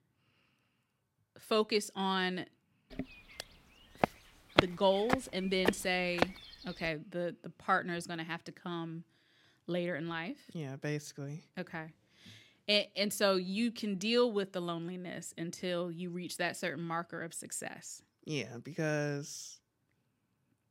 focus on f- the goals and then say, okay, the the partner is going to have to come later in life? Yeah, basically. Okay. And, and so you can deal with the loneliness until you reach that certain marker of success. Yeah, because.